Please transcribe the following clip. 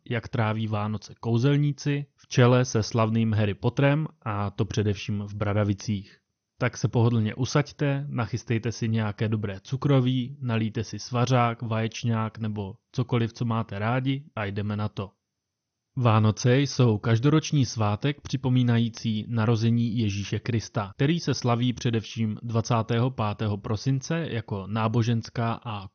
jak tráví Vánoce kouzelníci v čele se slavným Harry Potterem a to především v Bradavicích. Tak se pohodlně usaďte, nachystejte si nějaké dobré cukroví, nalijte si svařák, vaječňák nebo cokoliv, co máte rádi a jdeme na to. Vánoce jsou každoroční svátek připomínající narození Ježíše Krista, který se slaví především 25. prosince jako náboženská a